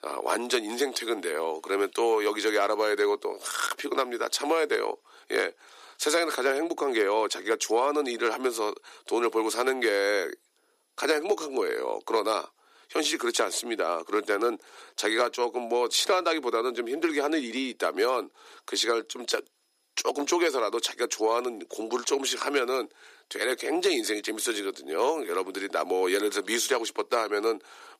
아, 완전 인생 퇴근 돼요. 그러면 또 여기저기 알아봐야 되고, 또, 아, 피곤합니다. 참아야 돼요. 예. 세상에는 가장 행복한 게요. 자기가 좋아하는 일을 하면서 돈을 벌고 사는 게 가장 행복한 거예요. 그러나 현실이 그렇지 않습니다. 그럴 때는 자기가 조금 뭐 싫어한다기 보다는 좀 힘들게 하는 일이 있다면 그 시간을 좀 조금 쪼개서라도 자기가 좋아하는 공부를 조금씩 하면은 되게 굉장히 인생이 재밌어지거든요. 여러분들이 나뭐 예를 들어서 미술을 하고 싶었다 하면은